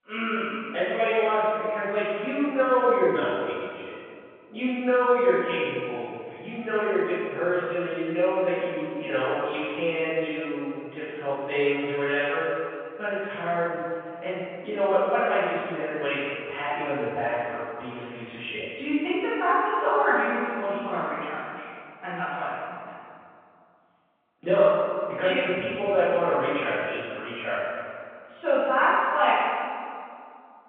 Mm. Everybody wants to be. Because, like, you know, you're not a piece of shit. You know, you're capable of. You know, you're a good person, or you know that you, you know, you can do difficult things or whatever, but it's hard. And, and you know what? What if I could just get everybody to pat me on the back for being a piece of shit? Do you think that that's it, though? Or do you think people just want to recharge and that's why they're doing that? No, because you, the people that want to recharge just recharge. So that's like